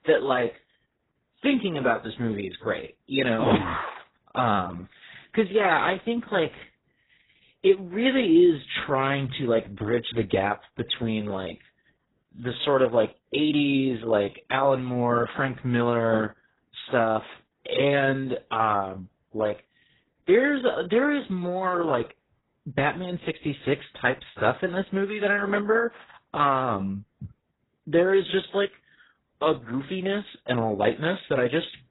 that like thinking about this movie is great you know um because yeah i think like it really is trying to like bridge the gap between like the sort of like 80s, like Alan Moore, Frank Miller stuff. And, um, like there's, uh, there is more like Batman 66 type stuff in this movie than I remember. Um, there is just like a goofiness and a lightness that I just